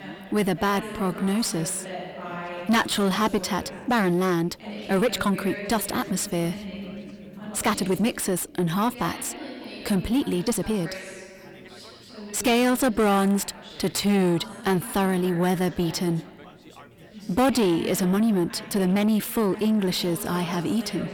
with a bad prognosis. Natural habitat: barren land, a rich concrete dust atmosphere. Scattered with mixers and half bats, completely disappeared. Scales are bronzed, tattooed, and thoroughly weather beaten. Body is a monument to the many full Englishes I have eaten.